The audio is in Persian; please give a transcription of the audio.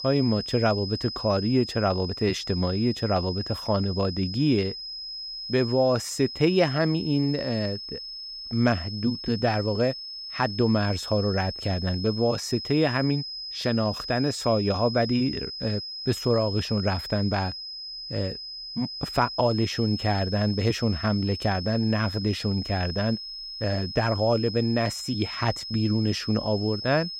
ما چه روابط کاری چه روابط اجتماعی چه روابط خانوادگی به واسطه همین محدود در واقع حد و مرز ها رو رد کردن به واسطه همین شناختن سایه ها ولی به سراغشون رفتن و فعالشون کردن بهشون حمله کردن نقدشون کردن در قالب نصیحت بیرونشون آوردن